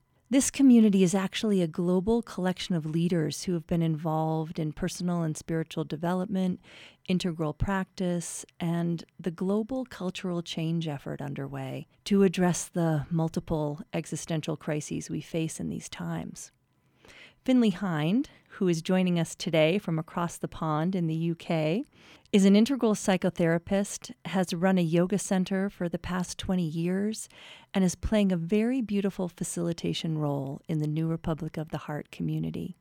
This community is actually a global collection of leaders who have been involved in personal and spiritual development, integral practice, and the global cultural change effort underway to address the multiple existential crises we face in these times. Finley Hind, who is joining us today from across the pond in the UK, is an integral psychotherapist, has run a yoga center for the past 20 years, and is playing a very beautiful facilitation role in the New Republic of the Heart community.